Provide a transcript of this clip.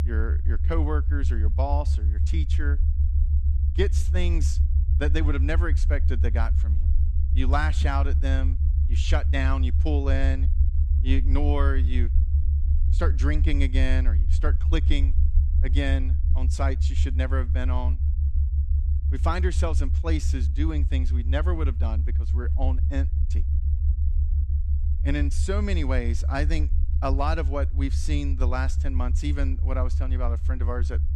your Your coworkers or your boss or your teacher gets things that they would have never expected they got from you. You lash out at them, you shut down, you pull in, you ignore, you start drinking again or you start clicking again on sites you should never have been on. We find ourselves in places doing things we never would have done because we're on empty, and in so many ways, I think. A lot of what we've seen the last 10 months, even what I was telling you about a friend of ours at